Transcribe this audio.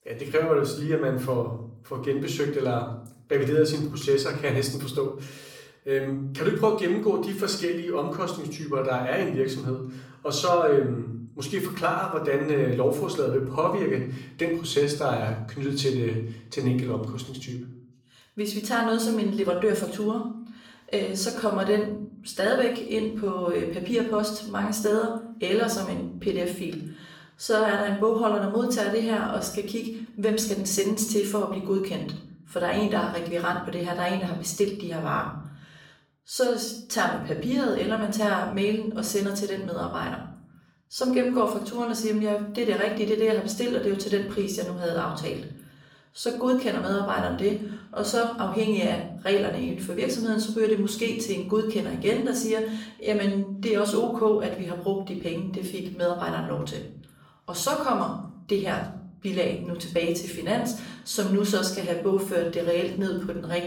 Ja, det kræver det altså lige, at man får, får genbesøgt eller revideret sine processer, kan jeg næsten forstå. Øhm, kan du ikke prøve at gennemgå de forskellige omkostningstyper, der er i en virksomhed, og så øhm, måske forklare, hvordan øh, lovforslaget vil påvirke den proces, der er knyttet til, det, til den enkelte omkostningstype? Hvis vi tager noget som en leverandørfaktur, øh, så kommer den stadigvæk ind på øh, papirpost mange steder, eller som en pdf-fil. Så er der en bogholder, der modtager det her og skal kigge, hvem skal den sendes til for at blive godkendt. For der er en, der har rekvirant på det her, der er en, der har bestilt de her varer. Så tager man papiret, eller man tager mailen og sender til den medarbejder, som gennemgår fakturen og siger, at ja, det er det rigtige, det er det, jeg har bestilt, og det er jo til den pris, jeg nu havde aftalt så godkender medarbejderen det, og så afhængig af reglerne inden for virksomheden, så ryger det måske til en godkender igen, der siger, jamen det er også ok, at vi har brugt de penge, det fik medarbejderen lov til. Og så kommer det her bilag nu tilbage til finans, som nu så skal have bogført det reelt ned på den